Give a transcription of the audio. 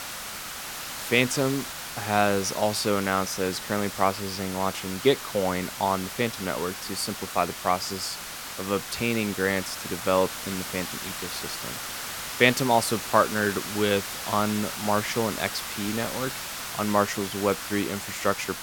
Phantom has also announced that it is currently processing launching Gitcoin on the Phantom network to simplify the process. Of obtaining grants to develop in the Phantom ecosystem. Phantom also partnered with On Marshall and XP Network, On Marshall's Web3 infrastructure